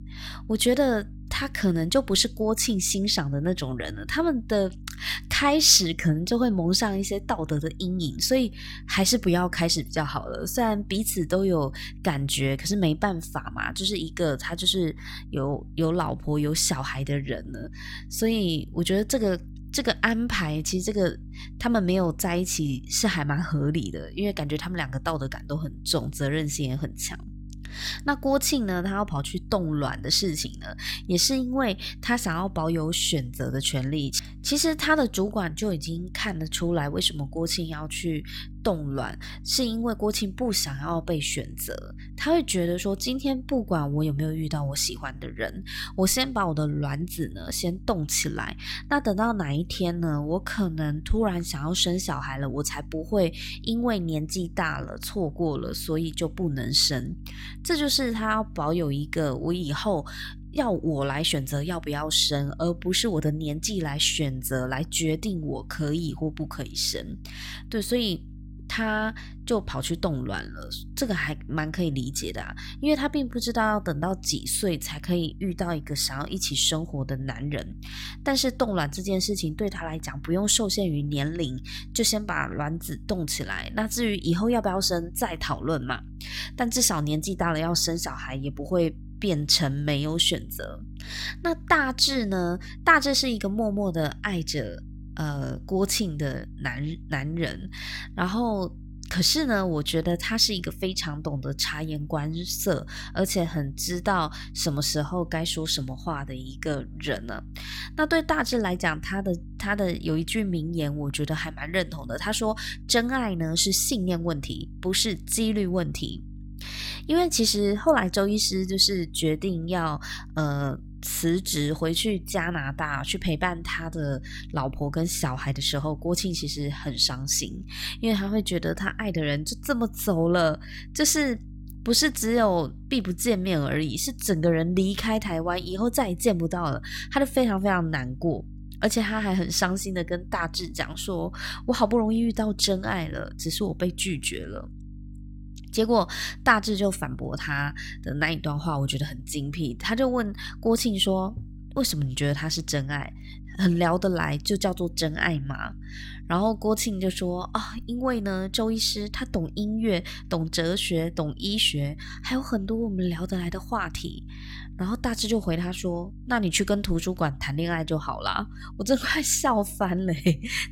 ，我觉得他可能就不是郭庆欣赏的那种人了。他们的开始可能就会蒙上一些道德的阴影，所以还是不要开始比较好了。虽然彼此都有感觉，可是没办法嘛，就是一个他就是有有老婆有小孩的人了。所以我觉得这个这个安排，其实这个他们没有在一起是还蛮合理的，因为感觉他们两个道德感都很重，责任心也很强。那郭庆呢？他要跑去冻卵的事情呢，也是因为他想要保有选择的权利。其实他的主管就已经看得出来，为什么郭庆要去。动卵是因为郭晴不想要被选择，他会觉得说，今天不管我有没有遇到我喜欢的人，我先把我的卵子呢先动起来。那等到哪一天呢，我可能突然想要生小孩了，我才不会因为年纪大了错过了，所以就不能生。这就是他要保有一个我以后要我来选择要不要生，而不是我的年纪来选择来决定我可以或不可以生。对，所以。他就跑去冻卵了，这个还蛮可以理解的啊，因为他并不知道要等到几岁才可以遇到一个想要一起生活的男人。但是冻卵这件事情对他来讲，不用受限于年龄，就先把卵子冻起来。那至于以后要不要生，再讨论嘛。但至少年纪大了要生小孩，也不会变成没有选择。那大致呢？大致是一个默默的爱者。呃，郭庆的男男人，然后可是呢，我觉得他是一个非常懂得察言观色，而且很知道什么时候该说什么话的一个人呢、啊。那对大致来讲，他的他的有一句名言，我觉得还蛮认同的。他说：“真爱呢是信念问题，不是几率问题。”因为其实后来周医师就是决定要呃。辞职回去加拿大去陪伴他的老婆跟小孩的时候，郭庆其实很伤心，因为他会觉得他爱的人就这么走了，就是不是只有避不见面而已，是整个人离开台湾以后再也见不到了，他就非常非常难过，而且他还很伤心的跟大志讲说，我好不容易遇到真爱了，只是我被拒绝了。结果，大致就反驳他的那一段话，我觉得很精辟。他就问郭庆说：“为什么你觉得他是真爱？很、嗯、聊得来就叫做真爱吗？”然后郭庆就说：“啊，因为呢，周医师他懂音乐，懂哲学，懂医学，还有很多我们聊得来的话题。”然后大智就回他说：“那你去跟图书馆谈恋爱就好啦。」我真快笑翻嘞